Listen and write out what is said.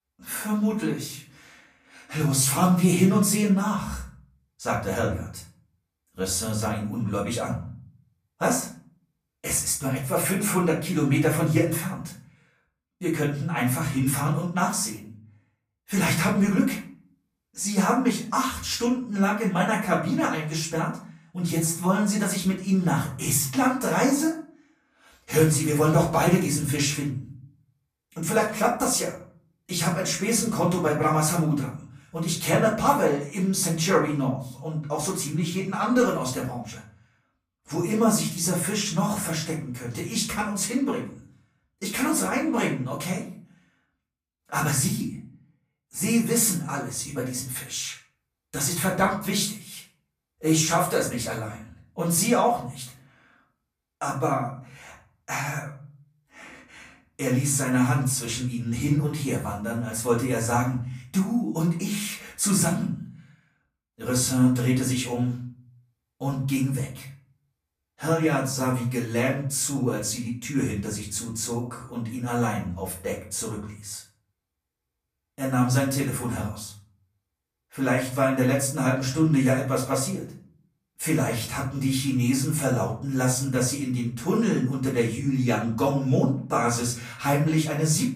Vermutlich. Los, fahren wir hin und sehen nach, sagte Helliard. Ressin sah ihn ungläubig an. Was? Es ist nur etwa 500 Kilometer von hier entfernt. Wir könnten einfach hinfahren und nachsehen. Vielleicht haben wir Glück. Sie haben mich acht Stunden lang in meiner Kabine eingesperrt und jetzt wollen Sie, dass ich mit Ihnen nach Estland reise? Hören Sie, wir wollen doch beide diesen Fisch finden und vielleicht klappt das ja. Ich habe ein Spesenkonto bei Brahmasamudram und ich kenne Pavel im Sanctuary North und auch so ziemlich jeden anderen aus der Branche. Wo immer sich dieser Fisch noch verstecken könnte, ich kann uns hinbringen. Ich kann uns reinbringen, okay? Aber Sie. »Sie wissen alles über diesen Fisch. Das ist verdammt wichtig. Ich schaffe das nicht allein. Und Sie auch nicht. Aber...« äh, Er ließ seine Hand zwischen ihnen hin und her wandern, als wollte er sagen, »Du und ich zusammen!« Ressin drehte sich um und ging weg. hilliard sah wie gelähmt zu, als sie die Tür hinter sich zuzog und ihn allein auf Deck zurückließ. Er nahm sein Telefon heraus. Vielleicht war in der letzten halben Stunde ja etwas passiert. Vielleicht hatten die Chinesen verlauten lassen, dass sie in den Tunneln unter der Yuliangong-Mondbasis heimlich eine